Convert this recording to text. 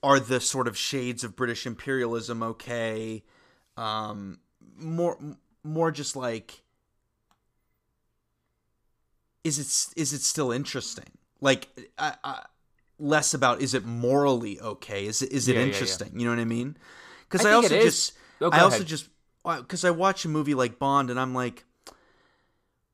are the sort of shades of British imperialism okay? Um, more more just like, is it is it still interesting? Like, I I. Less about is it morally okay? Is it is it yeah, interesting? Yeah, yeah. You know what I mean? Because I, I, think also, it is. Just, oh, I also just I also just because I watch a movie like Bond and I'm like,